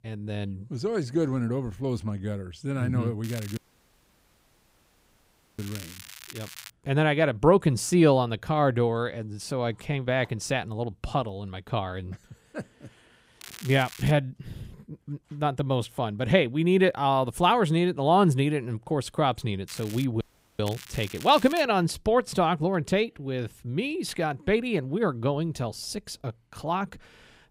And then. It was always good when it overflows my gutters. Then I mm-hmm. know that we got a good rain. Yep. And then I got a broken seal on the car door. And so I came back and sat in a little puddle in my car. And. yeah had not the most fun, but hey, we need it. All uh, the flowers need it, the lawns need it, and of course, crops need it. so we will take it. Welcome in on sports talk, Lauren Tate with me, Scott Beatty, and we are going till six o'clock.